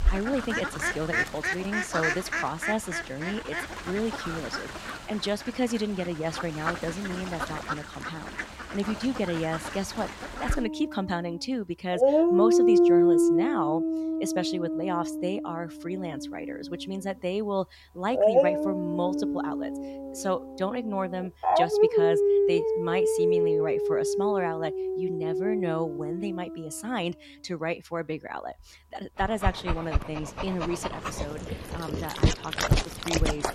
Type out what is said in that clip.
I really think it's a skill that you're cultivating. So, this process, this journey, it's really cumulative. And just because you didn't get a yes right now doesn't mean that's not gonna compound. And if you do get a yes, guess what? That's gonna keep compounding too, because most of these journalists now, especially with layoffs, they are freelance writers, which means that they will likely write for multiple outlets so don't ignore them just because they might seemingly write for a smaller outlet you never know when they might be assigned to write for a bigger outlet that, that is actually one of the things in a recent episode um, that i talked about the three ways